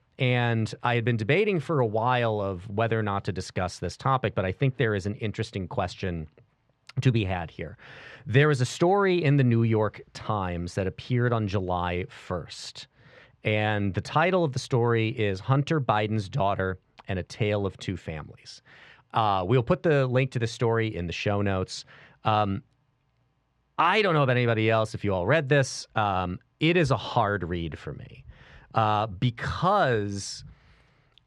and i had been debating for a while of whether or not to discuss this topic but i think there is an interesting question to be had here there is a story in the new york times that appeared on july 1st and the title of the story is hunter biden's daughter and a tale of two families uh, we'll put the link to the story in the show notes um, i don't know about anybody else if you all read this um, it is a hard read for me uh, because